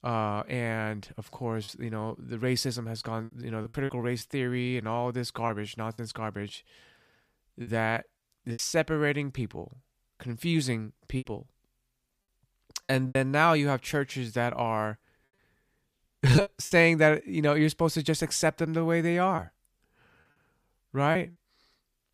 uh, and of course, you know the racism has gone. You know the critical race theory and all this garbage, nonsense garbage that is separating people confusing people and then now you have churches that are saying that you know you're supposed to just accept them the way they are right